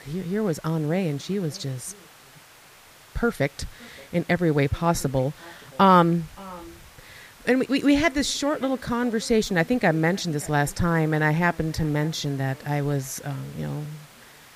here, here was Henri and she was just perfect in every way possible. Um, and we, we had this short little conversation. I think I mentioned this last time, and I happened to mention that I was, um, you know,